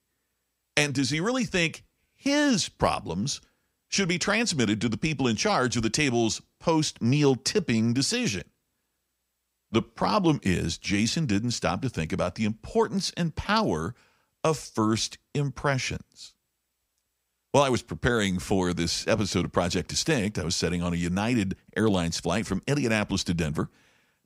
And does he really think his problems should be transmitted to the people in charge of the table's post meal tipping decision? The problem is, Jason didn't stop to think about the importance and power of first impressions. While I was preparing for this episode of Project Distinct, I was setting on a United Airlines flight from Indianapolis to Denver.